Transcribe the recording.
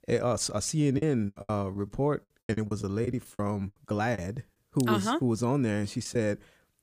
a, a cnn uh report and it was a lady from glad who was uh-huh. who was on there and she said